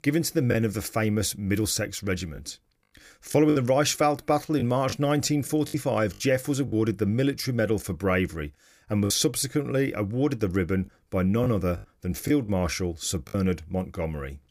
given to the men of the famous Middlesex Regiment. Following the Reichswald battle in March 1945, Jeff was awarded the Military Medal for bravery and was subsequently awarded the ribbon by none other than Field Marshal Sir Bernard Montgomery.